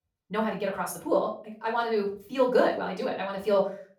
know how to get across the pool. I, I want to feel good while I do it. I want to feel